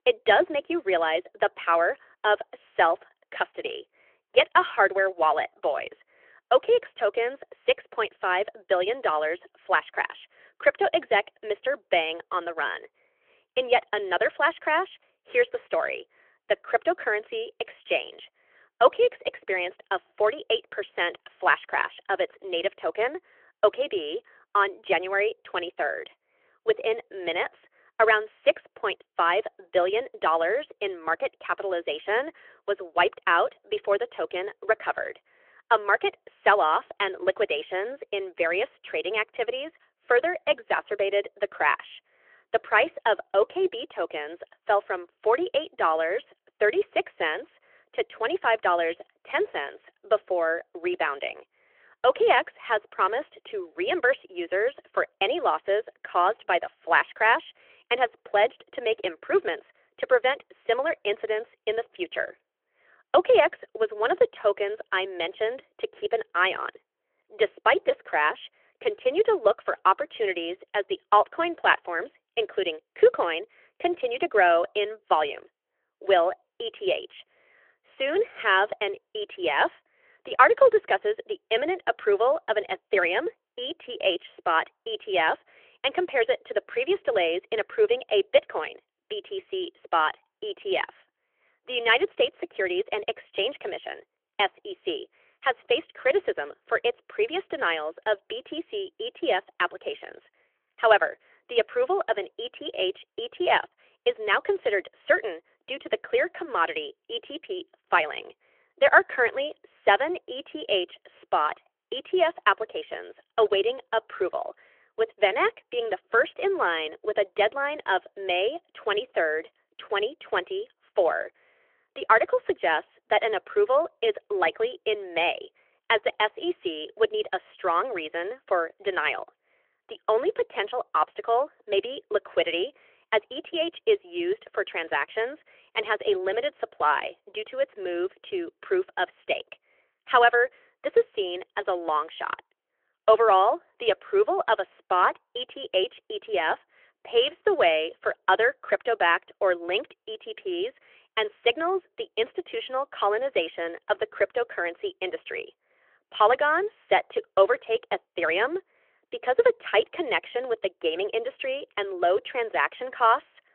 It does make you realize the power of self custody. Get a hardware wallet, boys. OKX Token's $6.5 billion flash crash. Crypto exec Mr. Bang on the run. In yet another flash crash, here's the story the cryptocurrency exchange. OKX experienced a 48% flash crash of its native token, OKB, on January 23rd. Within minutes, around $6.5 billion in market capitalization was wiped out before the token recovered. A market sell off and liquidations in various trading activities further exacerbated the crash. The price of OKB tokens fell from $48.36 to $25.10 before rebounding. OKX has promised to reimburse users for any losses caused by the flash crash and has pledged to make improvements to prevent similar incidents in the future. OKX was one of the tokens I mentioned to keep an eye on. Despite this crash, Continue to look for opportunities as the altcoin platforms, including KuCoin, continue to grow in volume. Will ETH soon have an ETF? The article discusses the imminent approval of an Ethereum ETH spot ETF and compares it to the previous delays in approving a Bitcoin BTC spot ETF. The United States Securities and Exchange Commission SEC. Has faced criticism for its previous denials of BTC ETF applications. However, the approval of an ETH ETF is now considered certain due to the clear commodity ETP filing. There are currently seven ETH spot ETF applications awaiting approval, with VENAC being the first in line with a deadline of May 23, 2024. The article suggests that an approval is likely in May, as the SEC would need a strong reason for denial. The only potential obstacle may be liquidity, as ETH is used for transactions and has a limited supply due to its move to proof of stake. However, this is seen as a long shot. Overall, the approval of a spot ETH ETF paves the way for other crypto backed or linked ETPs. And signals the institutional colonization of the cryptocurrency industry. Polygon set to overtake Ethereum? Because of a tight connection with the gaming industry and low transaction costs,